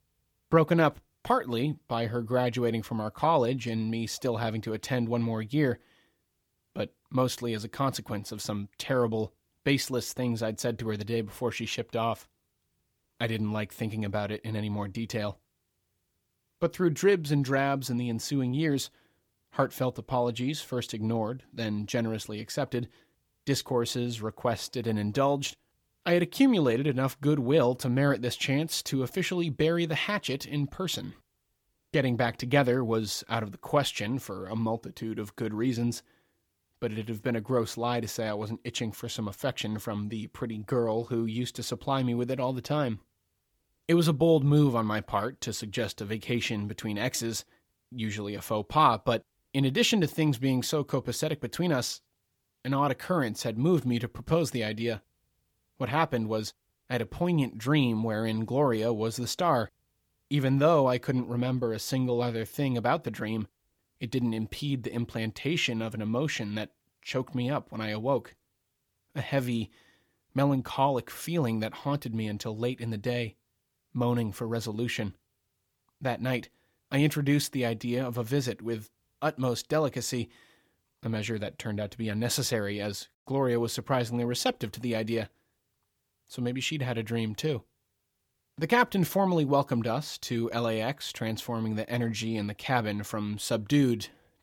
broken up partly by her graduating from our college and me still having to attend one more year but mostly as a consequence of some terrible. Baseless things I'd said to her the day before she shipped off. I didn't like thinking about it in any more detail. But through dribs and drabs in the ensuing years, heartfelt apologies first ignored, then generously accepted, discourses requested and indulged, I had accumulated enough goodwill to merit this chance to officially bury the hatchet in person. Getting back together was out of the question for a multitude of good reasons. But it'd have been a gross lie to say I wasn't itching for some affection from the pretty girl who used to supply me with it all the time. It was a bold move on my part to suggest a vacation between exes, usually a faux pas, but in addition to things being so copacetic between us, an odd occurrence had moved me to propose the idea. What happened was I had a poignant dream wherein Gloria was the star. Even though I couldn't remember a single other thing about the dream, it didn't impede the implantation of an emotion that choked me up when I awoke, a heavy, melancholic feeling that haunted me until late in the day, moaning for resolution. That night, I introduced the idea of a visit with utmost delicacy, a measure that turned out to be unnecessary, as Gloria was surprisingly receptive to the idea. So maybe she'd had a dream, too. The captain formally welcomed us to LAX, transforming the energy in the cabin from subdued